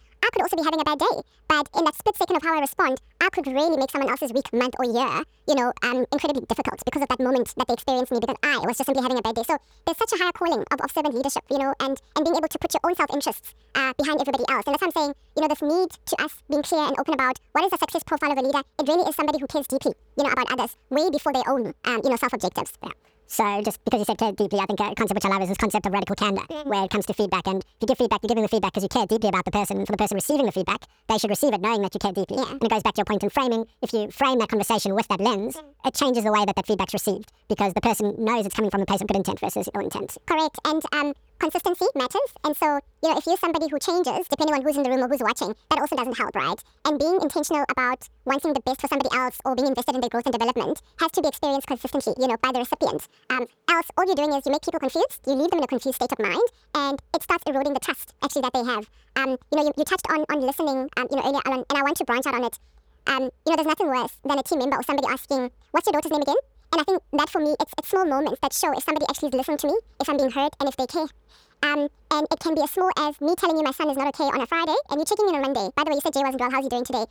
I could also be having a bad day, but in that split second of how I respond, I could really make someone else's week, month, or year, you know, um, incredibly difficult because of that moment that they experienced me because I was just simply having a bad day. So there's such a higher calling of of servant leadership, you know, and and being able to put your own self interests uh, behind everybody else, and that's why I'm saying, you know, this need to us being clear and open about. What is the success profile of a leader? It really is somebody who cares deeply you know, about others way before their own um, you know, self objectives. Yeah. So, just because you said care deeply, I think a concept which I love is this concept of radical candor, mm-hmm. where it comes to feedback. And if you give feedback, you're giving the feedback because you care deeply about the person. And for the person receiving the feedback, they should receive it knowing that you care deeply. Yeah. And it goes back to your point in framing if you frame that conversation with that lens mm-hmm. it changes the way that that feedback's received because the person knows it's coming from a place of good intent versus ill intent correct and um, consistency matters and so you know if you're somebody who changes depending on who's in the room or who's watching that also doesn't help right and being intentional about wanting the best for somebody else or being invested in their growth and development has to be experienced consistently, you know, by the recipient um, else, all you're doing is you make people confused. You leave them in a confused state of mind and it starts eroding the trust actually that they have. Um, you know, you, you touched on, on listening, um, you know, earlier, Alan, and I want to branch out on it. Um, you know, there's nothing worse than a team member or somebody asking, What's your daughter's name again? And I think that for me, it's it's small moments that show if somebody actually is listening to me, if I'm being heard, and if they care. Um, and it can be as small as me telling you my son is not okay on a Friday, and you checking in on Monday. By the way, you said Jay wasn't well. How's he doing today?